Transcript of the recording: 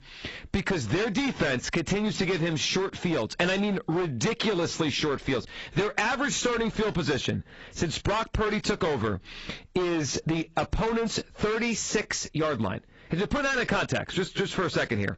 Because their defense continues to give him short fields, and I mean ridiculously short fields. Their average starting field position since Brock Purdy took over is the opponent's 36-yard line. And just put that in context, just, just for a second here.